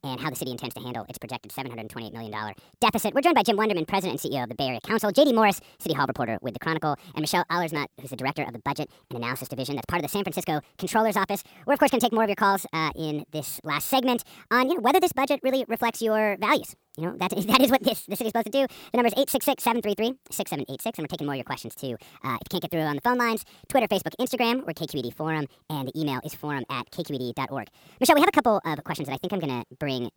and how the city intends to handle its projected $728 million deficit we're joined by jim wonderman president and ceo of the bay area council j.d morris city hall reporter with the chronicle and michelle Allersma, who's the director of the budget and analysis division that's part of the san francisco controller's office we're of course going to take more of your calls uh, in this last segment on you know whether this budget really reflects your values you know that, that is what this the city is supposed to do the number is 866733 6786 and we're taking more of your questions to uh, if you can't get through on the phone lines twitter facebook instagram or kqed forum and the email is forum at kqed.org michelle we have a couple of questions that i think i'm going to bring